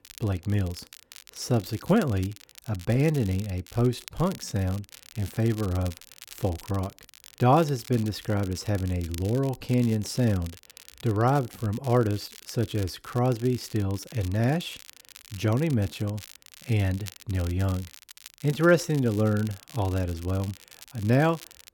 Blake Mills, subsequently abandoning a post-punk sound in favor of folk rock. Dawes has been described as having a Laurel Canyon sound, derived from artists such as Crosby, Stills and Nash, Joni Mitchell, and Neil Young. Interesting to learn all that as well. Now